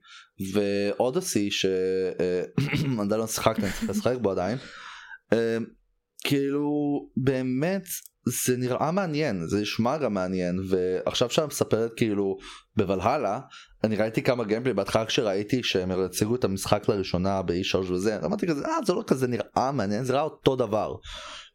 ואודוסי ש... עדיין לא שיחקת אני צריך לשחק בו עדיין. כאילו באמת זה נראה מעניין זה ישמע גם מעניין ועכשיו שאני מספרת כאילו בוואלה אני ראיתי כמה גיימפלי, בהתחלה כשראיתי שהם יציגו את המשחק לראשונה באיש אוז וזה אמרתי כזה אה, זה לא כזה נראה מעניין זה לא אותו דבר.